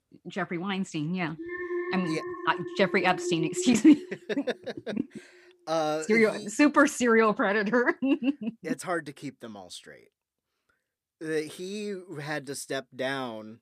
jeffrey weinstein yeah i mean yeah. Uh, jeffrey epstein excuse me uh, cereal, he, super serial predator it's hard to keep them all straight he had to step down